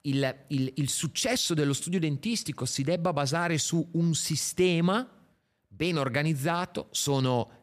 il, il, il successo dello studio dentistico si debba basare su un sistema ben organizzato, sono